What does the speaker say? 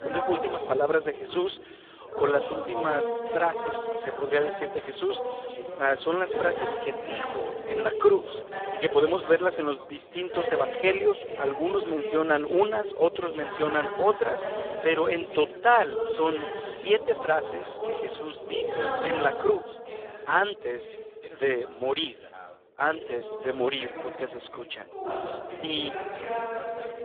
últimas palabras de Jesús o las últimas frases se podría decir de jesús uh, son las frases que dijo en la cruz y que podemos verlas en los distintos evangelios algunos mencionan unas, otros mencionan otras pero en total son siete frases que jesús dice en la cruz antes de morir antes de morir podcast escucha. Y